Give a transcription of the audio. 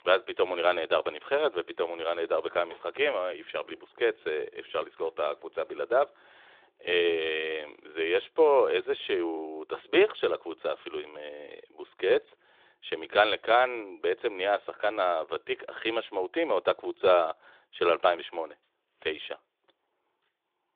ואז פתאום הוא נראה נהדר בנבחרת, ופתאום הוא נראה נהדר בכמה משחקים, אי אפשר בלי בוסקץ, אפשר לסגור את הקבוצה בלעדיו. אה, זה יש פה איזשהו תסביך של הקבוצה אפילו עם אה, בוסקץ, שמכאן לכאן בעצם נהיה השחקן הוותיק הכי משמעותי מאותה קבוצה של 2008-2009. בוסקץ, יהיה יה בור